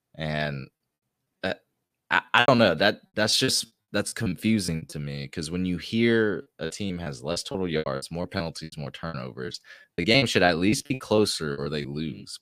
and that, I, I don't know that that's just that's confusing to me because when you hear a team has less total yards, more penalties, more turnovers, the game should at least be closer or they lose.